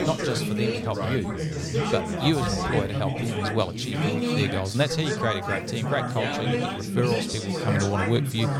not just for them to help you but you as an employer to help them as well achieve their, their goals and that's how you create a great team great culture you get referrals people come in and want to work for you